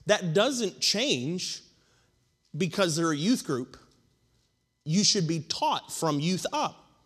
That doesn't change because they're a youth group. You should be taught from youth up